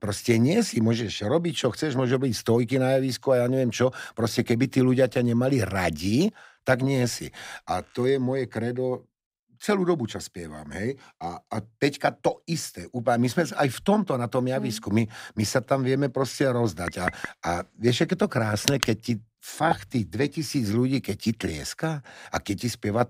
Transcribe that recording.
nie si. Môžeš robiť, čo chceš. Môžu byť stojky na javisku a ja neviem čo. Proste keby tí ľudia ťa nemali radi, tak nie si. A to je moje kredo. Celú dobu čas spievam, hej? A, a teďka to isté. My sme aj v tomto, na tom javisku. My, my sa tam vieme proste rozdať. A, a vieš, aké to krásne, keď ti fakt tých 2000 ľudí, keď ti tlieska a keď ti spieva